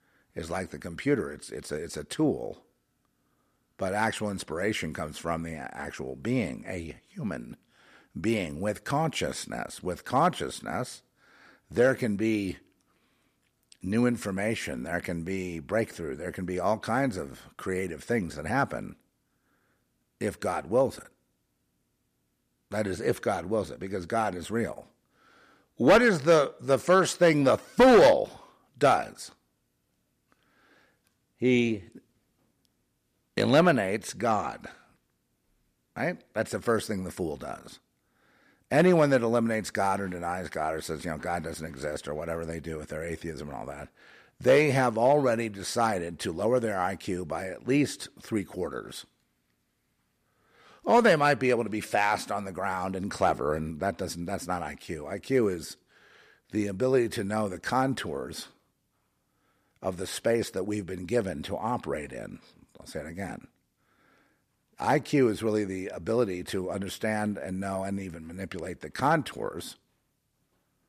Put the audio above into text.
is like the computer it's it's a, it's a tool but actual inspiration comes from the actual being a human being with consciousness with consciousness there can be new information there can be breakthrough there can be all kinds of creative things that happen if God wills it that is if God wills it because God is real what is the the first thing the fool does he eliminates god right that's the first thing the fool does anyone that eliminates god or denies god or says you know god doesn't exist or whatever they do with their atheism and all that they have already decided to lower their iq by at least 3 quarters oh they might be able to be fast on the ground and clever and that doesn't that's not iq iq is the ability to know the contours of the space that we've been given to operate in I'll say it again. IQ is really the ability to understand and know and even manipulate the contours